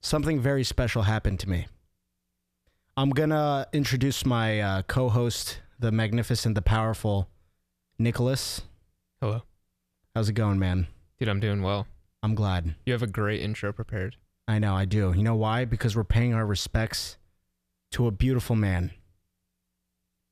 something very special happened to me. I'm going to introduce my uh, co host, the magnificent, the powerful Nicholas. Hello. How's it going, man? Dude, I'm doing well. I'm glad. You have a great intro prepared. I know, I do. You know why? Because we're paying our respects to a beautiful man.